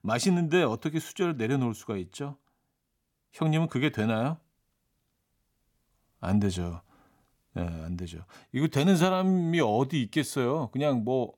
맛있는데 어떻게 수저를 내려놓을 수가 있죠? 형님은 그게 되나요? 안 되죠. 예, 네, 안 되죠. 이거 되는 사람이 어디 있겠어요? 그냥 뭐,